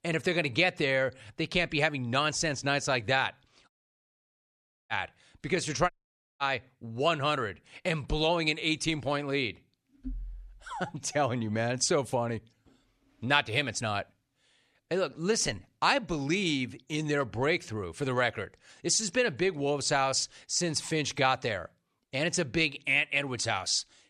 And if they're going to get there, they can't be having nonsense nights like that, that. Because they're trying guy 100 and blowing an 18 point lead. I'm telling you, man, it's so funny. Not to him, it's not. Hey, look, listen, I believe in their breakthrough for the record. This has been a big Wolves' house since Finch got there, and it's a big Aunt Edward's house.